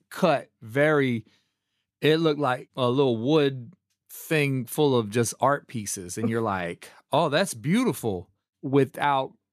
cut very it looked like a little wood thing full of just art pieces, and you're like, "Oh, that's beautiful!" Without